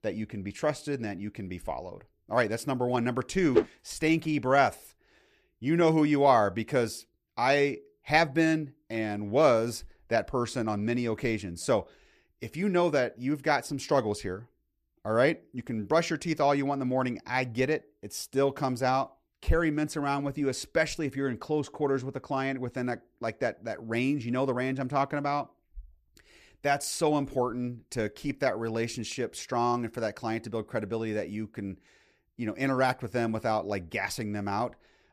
that you can be trusted, and that you can be followed. All right, that's number one. Number two, stanky breath. You know who you are because I have been and was that person on many occasions. So if you know that you've got some struggles here, all right, you can brush your teeth all you want in the morning. I get it; it still comes out. Carry mints around with you, especially if you're in close quarters with a client within that like that that range. You know the range I'm talking about. That's so important to keep that relationship strong and for that client to build credibility that you can, you know, interact with them without like gassing them out.